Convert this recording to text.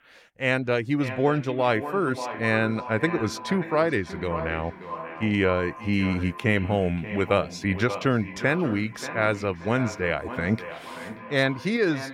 And uh, he was born July 1st. And I think it was two Fridays ago now. He uh he he came home with us. He just turned 10 weeks as of Wednesday, I think. And he is